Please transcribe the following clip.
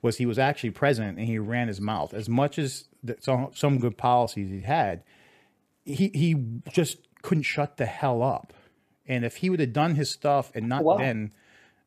was he was actually president and he ran his mouth. As much as the, so, some good policies he had, he, he just couldn't shut the hell up. And if he would have done his stuff and not wow. been